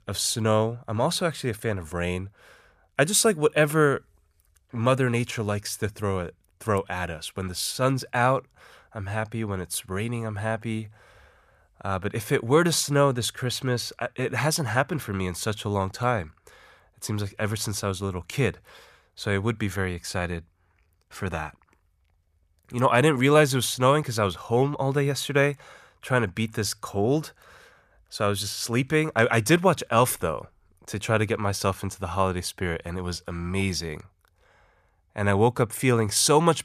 of snow. I'm also actually a fan of rain. I just like whatever Mother Nature likes to throw, a, throw at us. When the sun's out, I'm happy. When it's raining, I'm happy. Uh, but if it were to snow this Christmas, it hasn't happened for me in such a long time. Seems like ever since I was a little kid. So I would be very excited for that. You know, I didn't realize it was snowing because I was home all day yesterday trying to beat this cold. So I was just sleeping. I, I did watch Elf though, to try to get myself into the holiday spirit, and it was amazing. And I woke up feeling so much